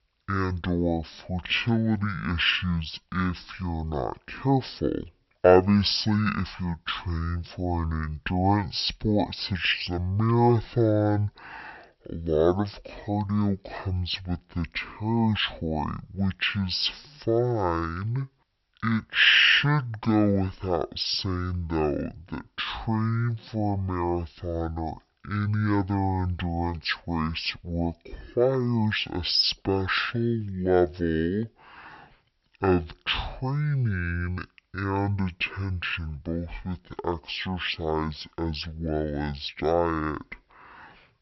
and or fertility issues if you're not careful. Obviously, if you're training for an endurance sport such as a marathon, a lot of cardio comes with the territory, which is fine. It should go without saying though that training for a marathon or any other endurance race requires a special level of training and attention, both with exercise as well as diet.